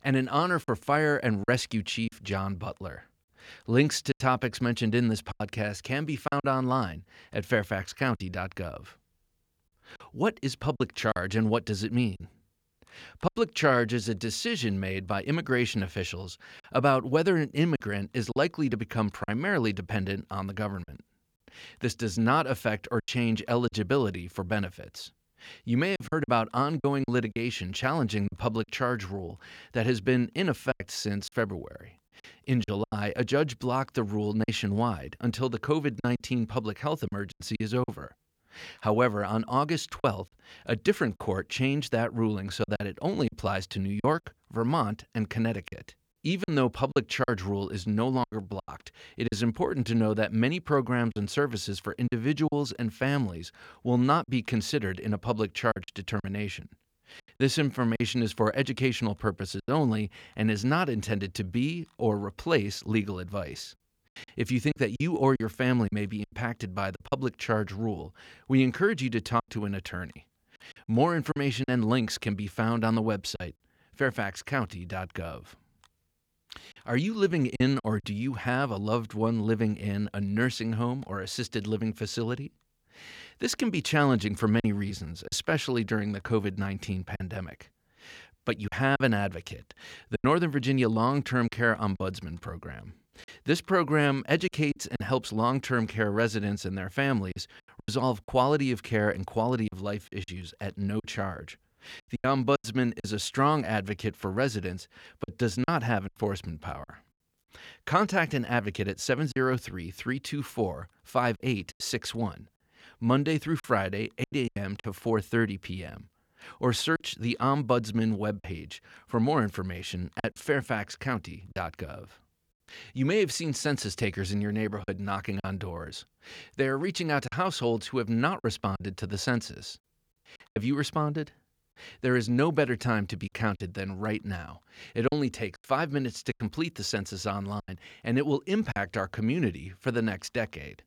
and an honor for Fire and Rescue Chief John Butler. Links to topics mentioned in this podcast can be found online at fairfaxcounty.gov. What is public charge and what does it mean? Public charge is a decision made by immigration officials about whether an immigrant is likely to become primarily dependent on the government. This does not affect or change eligibility for benefits. You may have heard about ongoing litigation challenging the public charge rule that has been in effect since February. In July, a judge blocked the rule nationwide until the COVID-19 public health emergency is over. However, on August 12, a different court changed that ruling so that it only applies to New York, Vermont, and Connecticut. Even though public charge rule is no longer blocked, it is important to know that many programs and services for individuals and families will not be considered in a public charge determination. This information is for educational purposes only and is not intended to be or replace legal advice. If you think that you or your family may be impacted by the public charge rule, we encourage you to talk to an attorney. More information and links can be found on the website, fairfaxcounty.gov. Are you living in, or do you have a loved one living in, a nursing home or assisted living facility? This can be challenging for many reasons, especially during the COVID 19 pandemic. But you have an advocate, the Northern Virginia Long Term Care Ombudsman Program. This program educates and helps long-term care residents and their families resolve quality of care and quality of life issues at no charge. The Ombudsman is a strong advocate for residents, but does not have enforcement power. Contact an advocate at 703-324-5861, Monday through Friday, 8 a.m. to 4:30 p.m., or search the Ombudsman webpage. For more information at fairfaxcounty.gov. You may have seen census takers in your neighborhood knocking on doors. They are reaching out to households who have not responded to the census. Have you responded? There is no better time to be counted than right now. It only takes five minutes to complete the census online, and it will impact our community for the next decade.